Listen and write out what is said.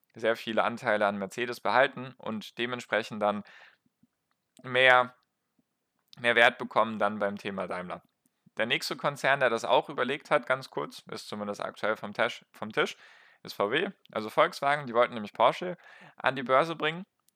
sehr viele Anteile an Mercedes behalten und dementsprechend dann mehr, mehr Wert bekommen dann beim Thema Daimler. Der nächste Konzern, der das auch überlegt hat, ganz kurz, ist zumindest aktuell vom Tisch. Vom Tisch Svw, also Volkswagen, die wollten nämlich Porsche an die Börse bringen.